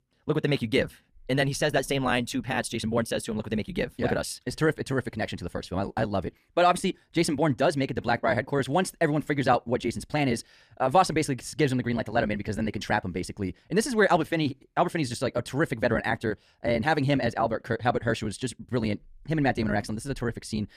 look what they make you give and then he says that same line to Pat's. Jason Bourne says to him, Look what they make you give. Yeah. Look at us. It's terif- a terrific connection to the first film. I, I love it. But obviously, Jason Bourne does make it to Blackbriar headquarters. Once everyone figures out what Jason's plan is, uh, Vossen basically gives him the green light to let him in because then they can trap him, basically. And this is where Albert Finney Albert is just like a terrific veteran actor. And having him as Albert, Cur- Albert Hirsch was just brilliant. Him and Matt Damon are excellent. This is a terrific scene.